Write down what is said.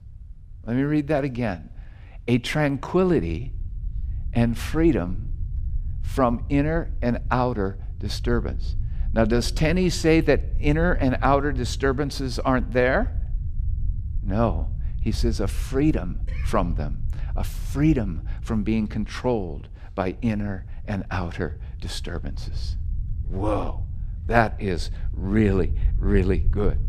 Let me read that again. A tranquility and freedom from inner and outer disturbance now does tenny say that inner and outer disturbances aren't there no he says a freedom from them a freedom from being controlled by inner and outer disturbances whoa that is really really good